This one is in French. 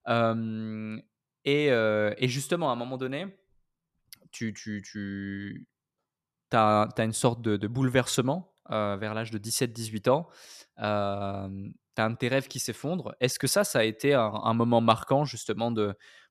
et, euh, et justement, à un moment donné, tu, tu, tu as une sorte de, de bouleversement euh, vers l'âge de 17, 18 ans. Euh, tu un de tes rêves qui s'effondre. Est-ce que ça, ça a été un, un moment marquant, justement, de,